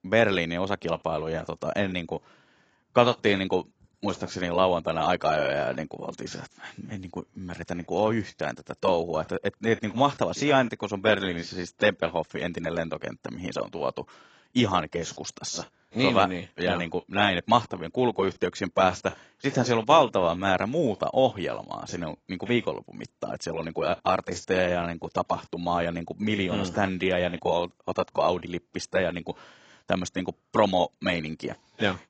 Berliinin osakilpailuja. Tuota, niin katsottiin niin kuin, muistaakseni lauantaina aika ajoin ja niin kuin, oltiin että en niin kuin, ymmärretä niin kuin, yhtään tätä touhua. Ett, et, et, niin kuin, mahtava sijainti, kun se on Berliinissä, siis Tempelhoffin entinen lentokenttä, mihin se on tuotu ihan keskustassa. Niin, vä- niin, niin, ja niinku näin, että mahtavien kulkuyhteyksien päästä. Sittenhän siellä on valtava määrä muuta ohjelmaa sinne niinku viikonlopun mittaan. Että siellä on niinku artisteja ja niinku tapahtumaa ja niinku mm-hmm. standia, ja niinku, otatko Audi-lippistä ja niinku, tämmöistä niinku, promo-meininkiä.